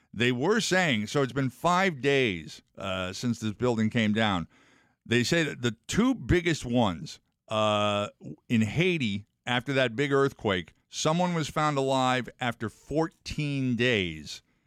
they were saying, so it's been five days uh, since this building came down. They say that the two biggest ones uh, in Haiti, after that big earthquake, someone was found alive after 14 days.